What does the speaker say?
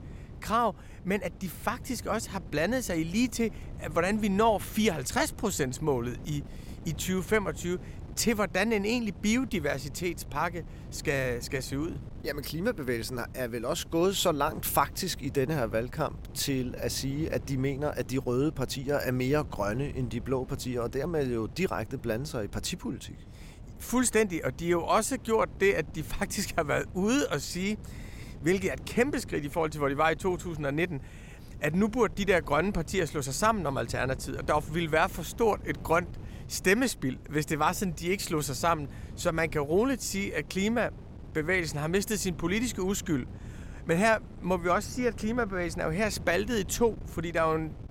krav, men at de faktisk også har blandet sig i lige til, hvordan vi når 54-procentsmålet i 2025, til hvordan en egentlig biodiversitetspakke skal, skal se ud. Jamen, klimabevægelsen er vel også gået så langt faktisk i denne her valgkamp til at sige, at de mener, at de røde partier er mere grønne end de blå partier, og dermed jo direkte blande sig i partipolitik. Fuldstændig. Og de har jo også gjort det, at de faktisk har været ude og sige, hvilket er et kæmpe skridt i forhold til, hvor de var i 2019 at nu burde de der grønne partier slå sig sammen om alternativet, og der ville være for stort et grønt stemmespil, hvis det var sådan, at de ikke slå sig sammen. Så man kan roligt sige, at klimabevægelsen har mistet sin politiske uskyld. Men her må vi også sige, at klimabevægelsen er jo her spaltet i to, fordi der er jo en